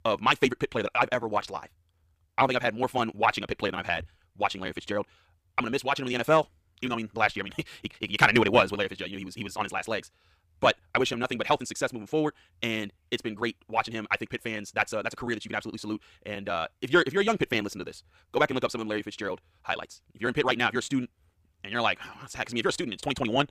of my favorite pit player that I've ever watched live. I don't think I've had more fun watching a pit player than I've had watching Larry Fitzgerald. I'm gonna miss watching him in the NFL, even though I mean the last year. I mean, he, he, you kind of knew what it was with Larry Fitzgerald. You knew he was he was on his last legs. But I wish him nothing but health and success moving forward. And it's been great watching him. I think Pitt fans that's a that's a career that you can absolutely salute. And uh, if you're if you're a young Pitt fan, listen to this. Go back and look up some of them Larry Fitzgerald highlights. If you're in Pitt right now, if you're a student. And you're like, oh, what's that? Because I mean, if you're a student, it's